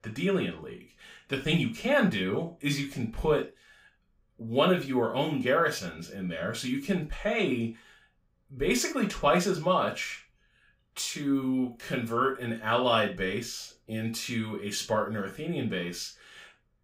the Delian League. The thing you can do is you can put one of your own garrisons in there so you can pay basically twice as much. To convert an allied base into a Spartan or Athenian base,